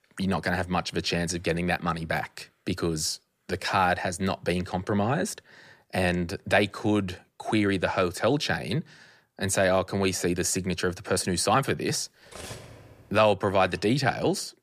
not going to have much of a chance of getting that money back because the card has not been compromised, and they could query the hotel chain and say, "Oh, can we see the signature of the person who signed for this?" They'll provide the details.